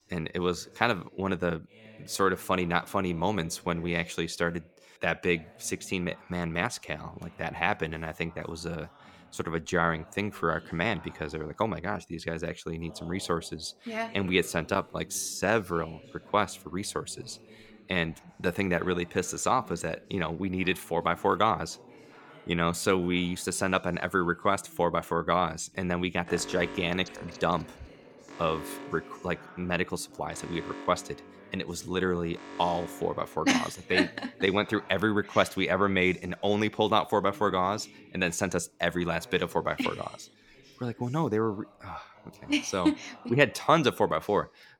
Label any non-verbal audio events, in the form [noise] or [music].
And it was kind of one of the sort of funny, not funny moments when we actually started that big 16 man mass cal. Like that happened. And I think that was a sort of a jarring thing for our command because they were like, oh my gosh, these guys actually need some resources. Yeah. And we had sent up like several requests for resources. And the thing that really pissed us off was that, you know, we needed four by four gauze. You know, so we used to send up on every request four by four gauze, and then we got this gigantic dump of rec- like medical supplies that we had requested, and it was literally all four by four gauze. [laughs] like they they went through every request we ever made and only pulled out four by four gauze, and then sent us every last bit of four by four gauze. [laughs] we're like, well, no, they were re- oh, okay. So we had tons of four by four,